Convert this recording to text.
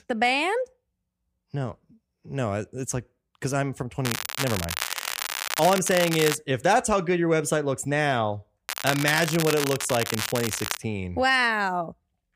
The band? No. No, it's like cuz I'm from 20 Never mind. All I'm saying is if that's how good your website looks now, imagine what it looks like in 2016. Wow.